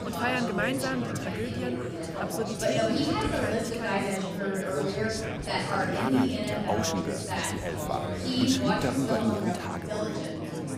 und feiern gemeinsam die Tragödien, Absurditäten und die Kleinigkeiten des Aufwachsens. Aliana liebte Ocean Girl, als sie elf war, und schrieb darüber in ihrem Tagebuch.